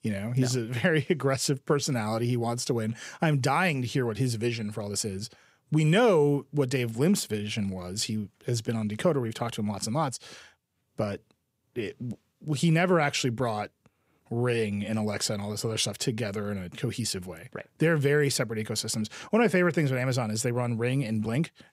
You know, he's no. a very aggressive personality. He wants to win. I'm dying to hear what his vision for all this is. We know what Dave Lim's vision was. He has been on Decoder. We've talked to him lots and lots, but it, he never actually brought Ring and Alexa and all this other stuff together in a cohesive way. Right. they're very separate ecosystems. One of my favorite things with Amazon is they run Ring and Blink,